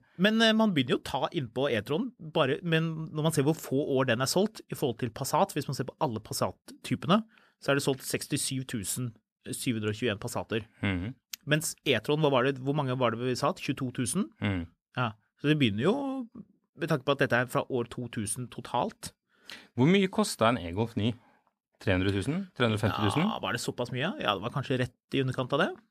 Men uh, man begynner jo å ta innpå e-tronen, men når man ser hvor få år den er solgt i forhold til Passat, hvis man ser på alle Passat-typene, så er det solgt 67 721 Passater. Mm -hmm. Mens e-tron, hvor mange var det vi sa, 22.000? 000? Mm. Ja. Så det begynner jo med tanke på at dette er fra år 2000 totalt. Hvor mye kosta en E-Golf 9? 300 000, 350 000. Ja, Var det såpass mye? Ja, det var kanskje rett i underkant av det.